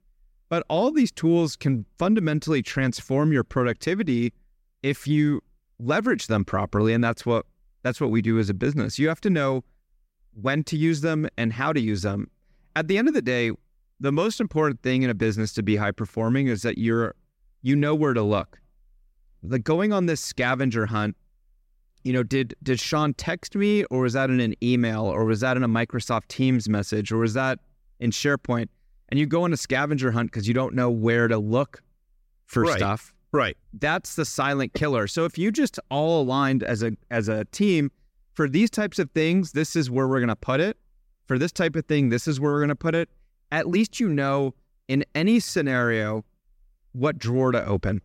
but all these tools can fundamentally transform your productivity if you leverage them properly and that's what that's what we do as a business you have to know when to use them and how to use them at the end of the day the most important thing in a business to be high performing is that you're you know where to look. like going on this scavenger hunt, you know, did did Sean text me, or was that in an email, or was that in a Microsoft Teams message, or was that in SharePoint? And you go on a scavenger hunt because you don't know where to look for right. stuff. Right. That's the silent killer. So if you just all aligned as a as a team, for these types of things, this is where we're gonna put it. For this type of thing, this is where we're gonna put it. At least you know in any scenario. What drawer to open?